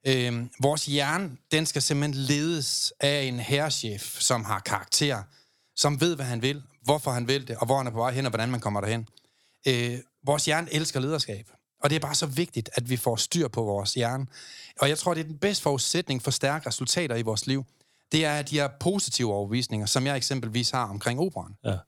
Øh, vores hjerne, den skal simpelthen ledes af en herrchef, som har karakter, som ved, hvad han vil, hvorfor han vil det, og hvor han er på vej hen, og hvordan man kommer derhen. Øh, Vores hjerne elsker lederskab, og det er bare så vigtigt, at vi får styr på vores hjerne. Og jeg tror, det er den bedste forudsætning for stærke resultater i vores liv, det er de her positive overvisninger, som jeg eksempelvis har omkring operen. Ja.